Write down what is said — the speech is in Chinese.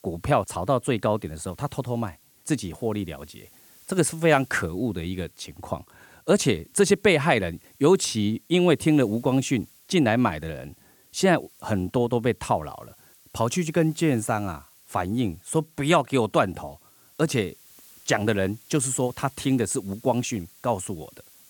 股票炒到最高点的时候，他偷偷卖，自己获利了结。这个是非常可恶的一个情况。而且这些被害人，尤其因为听了吴光训进来买的人，现在很多都被套牢了，跑去去跟券商啊反映说不要给我断头。而且讲的人就是说他听的是吴光训告诉我的。